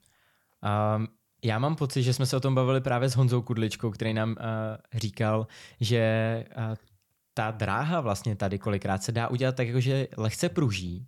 Um, já mám pocit, že jsme se o tom bavili právě s Honzou Kudličkou, který nám uh, říkal, že. Uh, ta dráha vlastně tady kolikrát se dá udělat tak, jako že lehce pruží